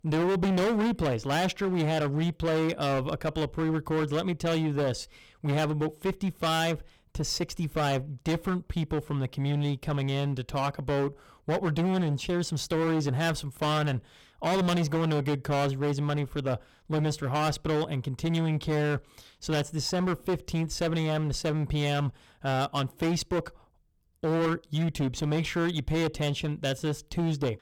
n- There will be no replays. Last year we had a replay of a couple of pre records. Let me tell you this we have about 55 to 65 different people from the community coming in to talk about what we're doing and share some stories and have some fun. And all the money's going to a good cause, we're raising money for the Lloydminster Hospital and continuing care. So that's December 15th, 7 a.m. to 7 p.m. Uh, on Facebook. Or YouTube, so make sure you pay attention. That's this Tuesday.